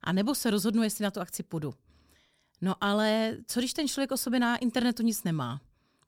A nebo se rozhodnu, jestli na tu akci půjdu. No ale co když ten člověk o sobě na internetu nic nemá?